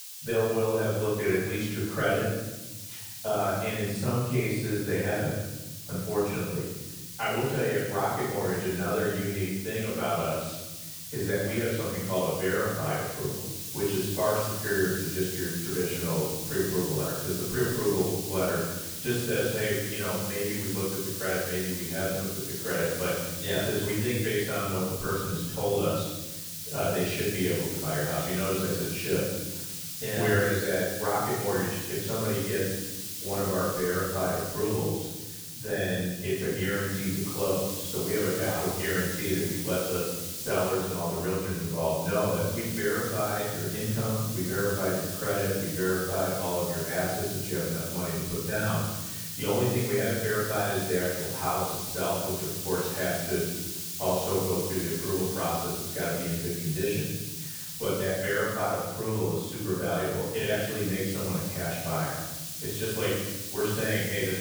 they'll will have looked at at least your credit uh, and in some cases they haven't unfortunately i will tell you at rocket mortgage another unique thing about us is that we have something called a verified approval which is far superior to just your traditional pre-approval letter because the pre-approval letter just says hey you know maybe we've looked at the credit maybe we haven't looked at the credit but yeah. it says we think based on what the person has told us uh, they should be able to buy your house you notice i said should yeah. whereas at rocket mortgage if somebody gets one of our verified approvals then it's a guarantee to close so we have an actual wow. guarantee that we let the Sellers and all the realtors involved know that we verified your income, we verified your credit, we verified all of your assets that you have enough money to put down. The only thing we haven't verified is the actual house itself, which of course has to also go through the approval process. It's got to be in good condition. But that verified approval is super valuable. It actually makes someone a cash buyer. It's just like we're saying, hey, this